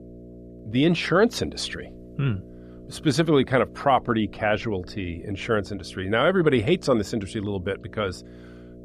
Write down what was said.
the insurance industry, hmm. specifically, kind of property casualty insurance industry. Now, everybody hates on this industry a little bit because,